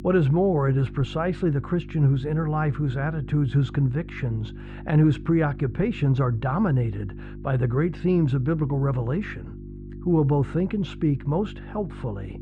What is more, it is precisely the Christian whose inner life, whose attitudes, whose convictions, and whose preoccupations are dominated by the great themes of biblical revelation. Who will both think and speak most helpfully